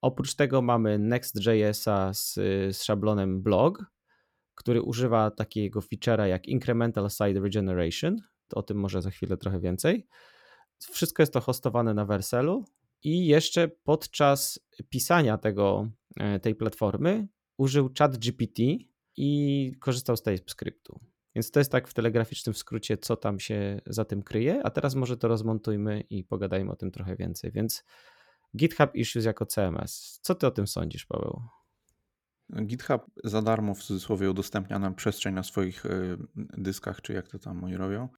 Oprócz tego mamy Next.jsa z, z szablonem blog, który używa takiego feature'a jak Incremental Side Regeneration. To o tym może za chwilę trochę więcej. Wszystko jest to hostowane na Werselu. I jeszcze podczas pisania tego, tej platformy użył chat GPT i korzystał z tej skryptu. Więc to jest tak w telegraficznym w skrócie, co tam się za tym kryje. A teraz może to rozmontujmy i pogadajmy o tym trochę więcej. Więc GitHub Issues jako CMS. Co ty o tym sądzisz, Paweł? GitHub za darmo w cudzysłowie udostępnia nam przestrzeń na swoich dyskach, czy jak to tam oni robią.